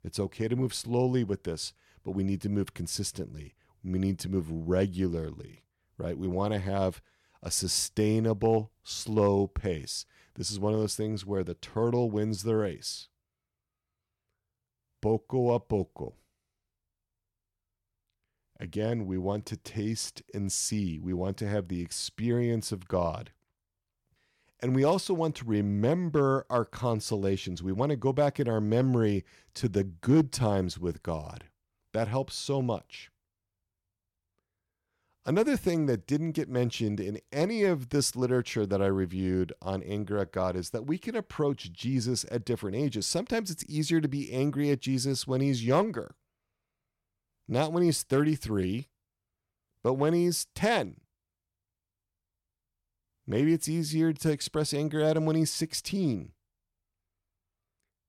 It's okay to move slowly with this. But we need to move consistently. We need to move regularly, right? We want to have a sustainable, slow pace. This is one of those things where the turtle wins the race. Poco a poco. Again, we want to taste and see, we want to have the experience of God. And we also want to remember our consolations. We want to go back in our memory to the good times with God. That helps so much. Another thing that didn't get mentioned in any of this literature that I reviewed on anger at God is that we can approach Jesus at different ages. Sometimes it's easier to be angry at Jesus when he's younger, not when he's 33, but when he's 10. Maybe it's easier to express anger at him when he's 16